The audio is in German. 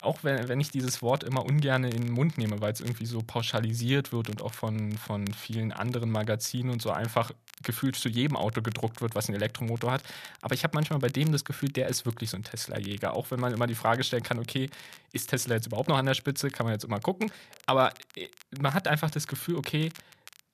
auch wenn, wenn ich dieses Wort immer ungern in den Mund nehme, weil es irgendwie so pauschalisiert wird und auch von, von vielen anderen Magazinen und so einfach gefühlt zu jedem Auto gedruckt wird, was einen Elektromotor hat. Aber ich habe manchmal bei dem das Gefühl, der ist wirklich so ein Tesla-Jäger. Auch wenn man immer die Frage stellen kann, okay, ist Tesla jetzt überhaupt noch an der Spitze? Kann man jetzt immer gucken. Aber man hat einfach das Gefühl, okay,